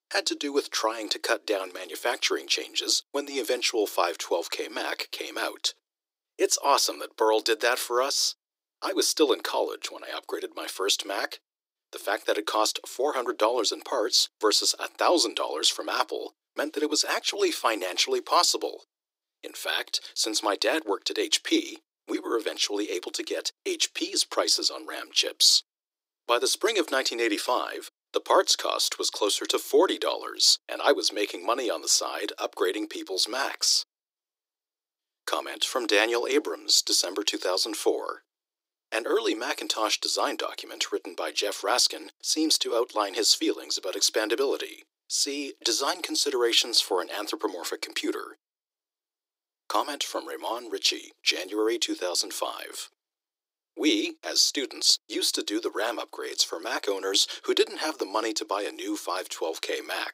had to do with trying to cut down manufacturing changes when the eventual 512K Mac came out. It's awesome that Burl did that for us. I was still in college when I upgraded my first Mac. The fact that it cost $400 in parts versus $1,000 from Apple meant that it was actually financially possible. In fact, since my dad worked at HP, we were eventually able to get HP's prices on RAM chips. By the spring of 1985, the parts cost was closer to $40, and I was making money on the side upgrading people's Macs. Comment from Daniel Abrams, December 2004. An early Macintosh design document written by Jeff Raskin seems to outline his feelings about expandability. See Design Considerations for an Anthropomorphic Computer. Comment from Raymond Ritchie, January 2005. We, as students, used to do the RAM upgrades for Mac owners who didn't have the money to buy a new 512K Mac.